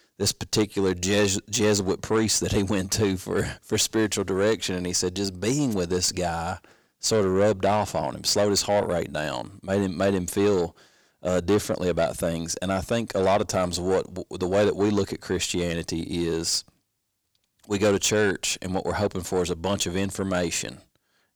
this particular Jes- Jesuit priest that he went to for, for spiritual direction, and he said, just being with this guy sort of rubbed off on him, slowed his heart rate down, made him made him feel uh, differently about things. And I think a lot of times, what w- the way that we look at Christianity is, we go to church, and what we're hoping for is a bunch of information,